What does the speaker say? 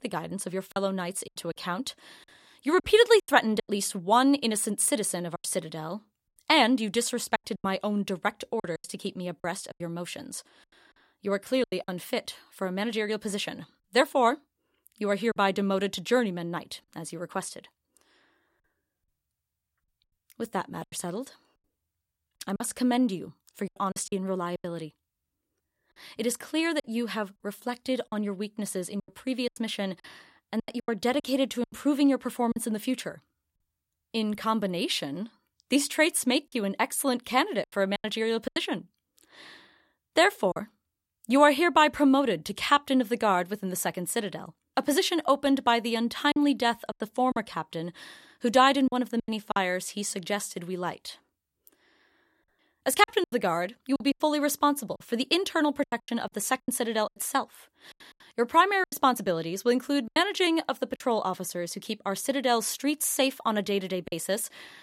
the guidance of your fellow knights into account. You repeatedly threatened at least one innocent citizen of our citadel. And you disrespected my own direct orders to keep me abreast of your motions. You are clearly unfit for a managerial position. Therefore, you are hereby demoted to Journeyman Knight, as you requested. With that matter settled, I must commend you for your honesty and reliability. It is clear that you have reflected on your weaknesses in your previous mission and that you are dedicated to improving your performance in the future. In combination, these traits make you an excellent candidate for a managerial position therefore you are hereby promoted to captain of the guard within the second citadel a position opened by the untimely death of the former captain who died in one of the many fires he suggested we light as captain of the guard you will be fully responsible for the internal protection of the second citadel itself your primary responsibilities will include managing of the patrol officers who keep our citadel's streets safe on a day-to-day basis